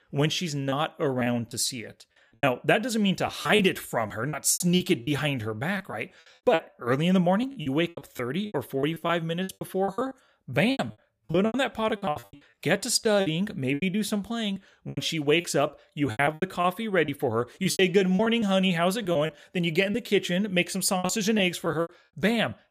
when she's not around to see it. Now, that doesn't mean to hide it from her, not sneak it behind her back, right? But early in the morning, you wake up 30 or 45 minutes before her. Bam. Put on that pot of coffee, get to studying, maybe do some playing. When she wakes up, you have the coffee ready for her. You say, good morning, honey. How's it going? Then you get in the kitchen, make some sausage and eggs for her. Bam.